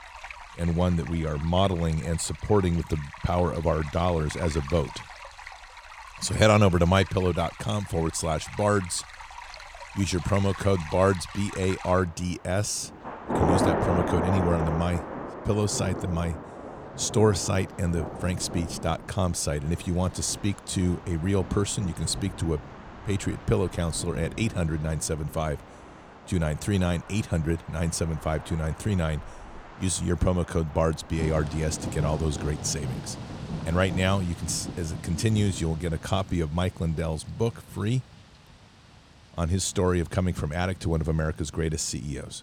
and one that we are modeling and supporting with the power of our dollars as a vote so, head on over to mypillow.com forward slash bards. Use your promo code bards, B A R D S. You can use that promo code anywhere on the My Pillow site, the My Store site, and the frankspeech.com site. And if you want to speak to a real person, you can speak to a Patriot Pillow Counselor at 800 975 2939. 800 975 2939. Use your promo code bards, B A R D S, to get all those great savings. And right now, you can as it continues, you'll get a copy of Mike Lindell's book, Free, on his story of coming from addict to one of America's greatest CEOs.